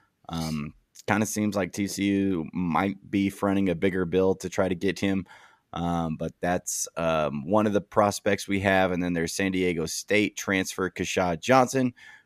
Um, kind of seems like TCU might be fronting a bigger bill to try to get him. Um, but that's um, one of the prospects we have. And then there's San Diego State transfer, Keshad Johnson,